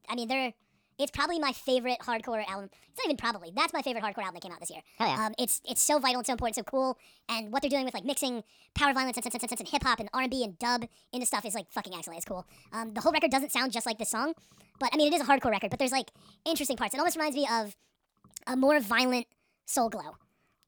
I mean, they're. It's probably my favorite hardcore album. It's not even probably. That's my favorite hardcore album that came out this year. Hell yeah! Um, it's it's so vital and so important, so cool. And what they're doing with like mixing power violence and hip hop and R and B and dub into stuff is like fucking excellent. It's cool. Um, the whole record doesn't sound just like this song, but I mean, it is a hardcore record. But there's like interesting parts. It almost reminds me of a more violent Soul Glow.